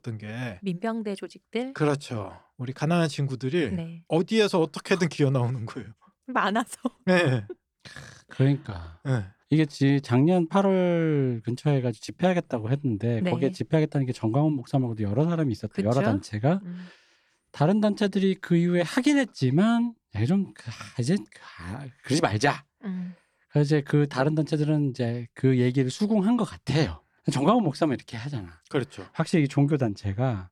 게 민병대 조직들. 그렇죠. 우리 가난한 친구들이 네. 어디에서 어떻게든 기어나오는 거예요. 많아서. 네. 그러니까. 네. 이게지 작년 8월 근처에 지 집회하겠다고 했는데 네. 거기에 집회하겠다는 게 정강원 목사하고도 여러 사람이 있었요 그렇죠? 여러 단체가 음. 다른 단체들이 그 이후에 하긴 했지만 야, 좀 하, 이제 그러지 말자 음. 그래서 이제 그 다른 단체들은 이제 그 얘기를 수긍한 것 같아요. 정강원 목사만 이렇게 하잖아. 그렇죠. 확실히 종교 단체가